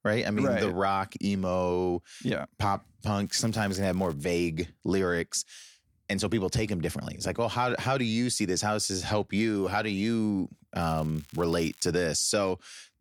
right i mean right. the rock emo yeah. pop punk sometimes they have more vague lyrics and so people take them differently it's like well, how, how do you see this how does this help you how do you um, relate to this so